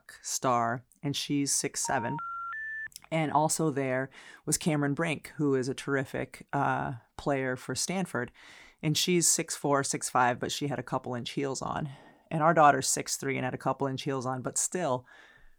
star, and she's six seven. And also there was Cameron Brink, who is a terrific uh, player for Stanford, and she's six four, six five, but she had a couple inch heels on. And our daughter's six three and had a couple inch heels on, but still,